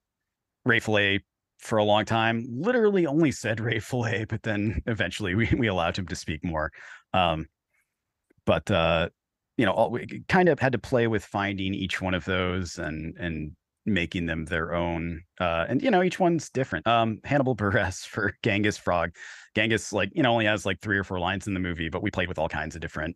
uh ray fillet for a long time literally only said ray filet but then eventually we we allowed him to speak more um but uh you know all we kind of had to play with finding each one of those and and making them their own uh and you know each one's different um Hannibal Bares for Genghis Frog Genghis like you know only has like three or four lines in the movie but we played with all kinds of